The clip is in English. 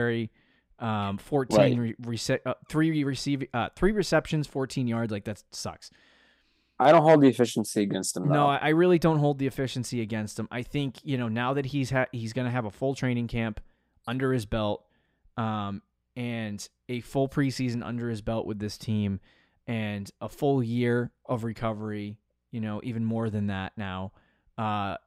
um, 14, right. uh, three receiving, uh, three receptions, 14 yards. Like, that sucks i don't hold the efficiency against him though. no i really don't hold the efficiency against him i think you know now that he's ha- he's gonna have a full training camp under his belt um and a full preseason under his belt with this team and a full year of recovery you know even more than that now